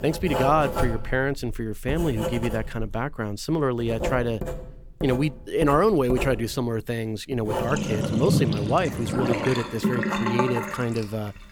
be to God for your parents and for your family who give you that kind of background. Similarly, I try to, you know, we, in our own way, we try to do similar things, you know, with our kids, mostly my wife, who's really good at this very creative kind of uh,